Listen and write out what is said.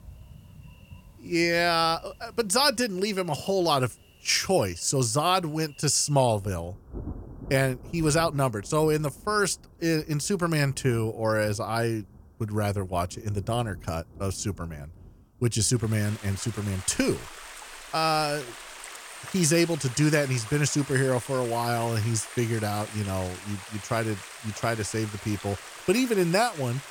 Yeah, but Zod didn't leave him a whole lot of choice. So Zod went to Smallville and he was outnumbered. So in the first in Superman 2 or as I would rather watch it in the Donner cut of Superman, which is Superman and Superman 2. Uh He's able to do that, and he's been a superhero for a while, and he's figured out. You know, you you try to you try to save the people, but even in that one,